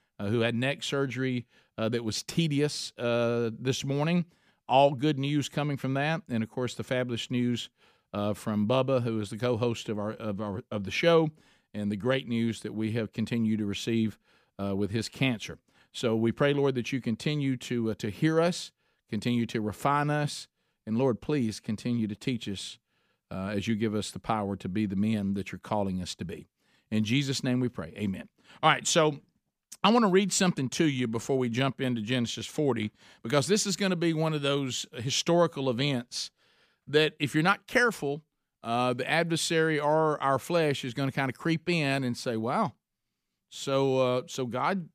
who had neck surgery uh, that was tedious uh, this morning. All good news coming from that, and of course the fabulous news uh, from Bubba, who is the co-host of our, of our of the show, and the great news that we have continued to receive uh, with his cancer. So we pray, Lord, that you continue to uh, to hear us, continue to refine us, and Lord, please continue to teach us uh, as you give us the power to be the men that you're calling us to be. In Jesus' name, we pray. Amen. All right, so. I want to read something to you before we jump into Genesis 40, because this is going to be one of those historical events that, if you're not careful, uh, the adversary or our flesh is going to kind of creep in and say, "Wow, so uh, so God